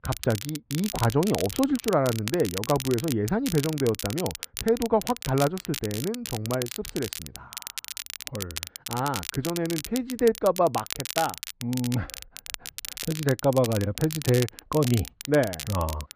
갑자기 이 과정이 없어질 줄 알았는데 여가부에서 예산이 배정되었다며 태도가 확 달라졌을 때에는 정말 씁쓸했습니다. 헐. 아 그전에는 폐지될까봐 막했다? 음, 폐지될까봐가 아니라 폐지될 거니? 네 어.